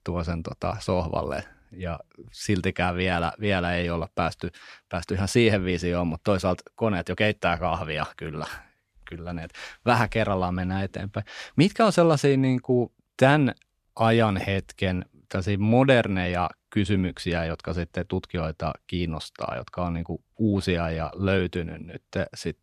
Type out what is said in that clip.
tuo sen tota, sohvalle. Ja siltikään vielä, vielä ei olla päästy, päästy, ihan siihen visioon, mutta toisaalta koneet jo keittää kahvia, kyllä. kyllä ne, vähän kerrallaan mennään eteenpäin. Mitkä on sellaisia niin tämän ajan hetken moderneja kysymyksiä, jotka sitten tutkijoita kiinnostaa, jotka on niin uusia ja löytynyt nyt